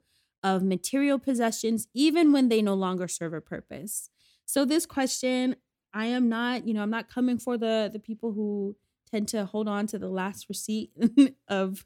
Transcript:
of material possessions even when they no longer serve a purpose so this question i am not you know i'm not coming for the the people who tend to hold on to the last receipt of